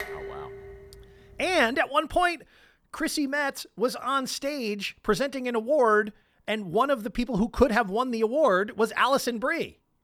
Oh wow. And at one point Chrissy Metz was on stage presenting an award and one of the people who could have won the award was Allison Brie